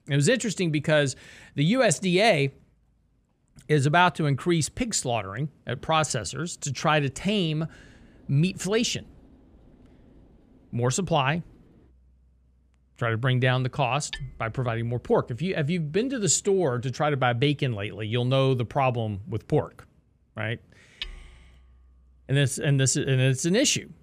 It was interesting because the USDA is about to increase pig slaughtering at processors to try to tame meatflation. More supply. Try to bring down the cost by providing more pork. If, you, if you've been to the store to try to buy bacon lately, you'll know the problem with pork. Right, and this and this and it's an issue,